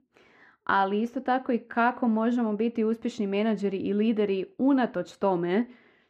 ali isto tako i kako možemo biti uspješni menadžeri i lideri unatoč tome